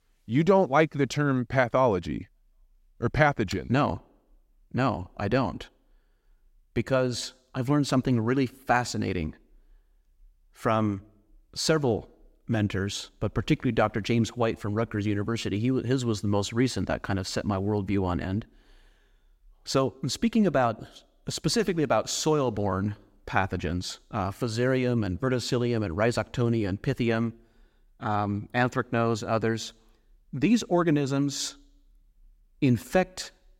you don't like the term pathology or pathogen. No, no, I don't. Because I've learned something really fascinating from several. Mentors, but particularly Dr. James White from Rutgers University. He his was the most recent that kind of set my worldview on end. So, I'm speaking about specifically about soil-borne pathogens, uh, Fusarium and Verticillium and Rhizoctonia and Pythium, um, Anthracnose, others. These organisms infect